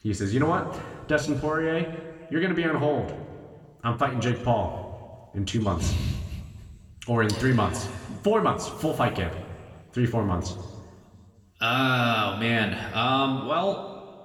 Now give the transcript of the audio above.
He says, you know what, Dustin Poirier, you're going to be on hold. I'm fighting Jake Paul. In two months. or in three months. Four months. Full fight camp. Three, four months. Oh man. Um, well,